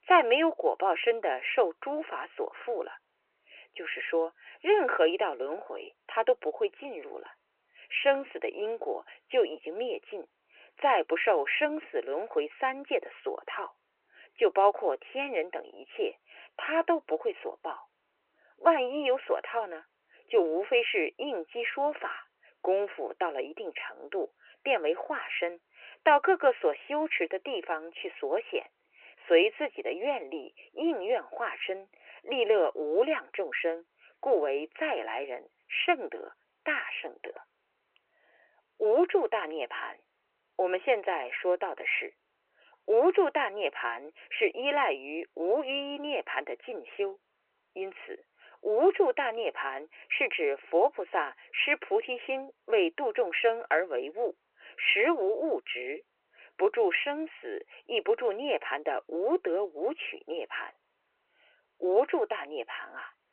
再没有果报身的受诸法所缚了。就是说，任何一道轮回，他都不会进入了，生死的因果就已经灭尽，再不受生死轮回三界的锁套，就包括天人等一切，他都不会所报。万一有锁套呢？就无非是应机说法，功夫到了一定程度，变为化身，到各个所修持的地方去所显。随自己的愿力，应愿化身，利乐无量众生，故为再来人，圣德大圣德。无住大涅槃，我们现在说到的是，无住大涅槃是依赖于无余涅槃的进修，因此，无住大涅槃是指佛菩萨施菩提心为度众生而为物，实无物质。不住生死，亦不住涅槃的无得无取涅槃，无助大涅槃啊！